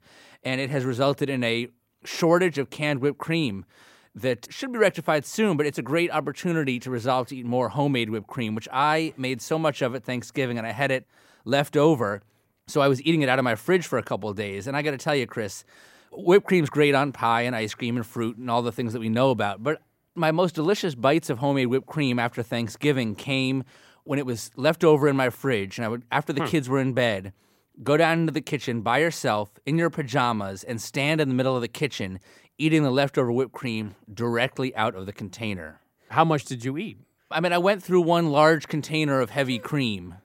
And it has resulted in a shortage of canned whipped cream that should be rectified soon, but it's a great opportunity to resolve to eat more homemade whipped cream, which I made so much of at Thanksgiving and I had it left over so i was eating it out of my fridge for a couple of days and i gotta tell you chris whipped cream's great on pie and ice cream and fruit and all the things that we know about but my most delicious bites of homemade whipped cream after thanksgiving came when it was left over in my fridge and i would after the huh. kids were in bed go down into the kitchen by yourself in your pajamas and stand in the middle of the kitchen eating the leftover whipped cream directly out of the container how much did you eat i mean i went through one large container of heavy cream